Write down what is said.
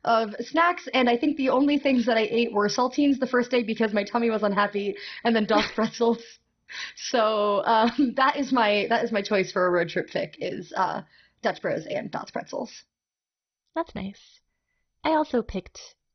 of snacks, and I think the only things that I ate were saltines the first day because my tummy was unhappy, and then Dots pretzels. So um, that, is my, that is my choice for a road trip fic, is uh, Dutch Bros and Dots pretzels. That's nice. I also picked